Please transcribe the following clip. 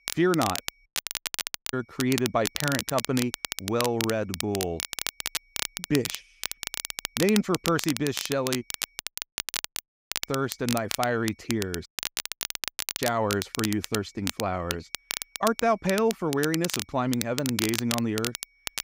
Fear not. here, created by parent company, Well Red Bull. Bish. Named for Percy Bish Shelley, thirst and thy fiery tears. showers for you, thirsting flowers. Art thou pale for weariness of climbing heaven and gazing on the earth?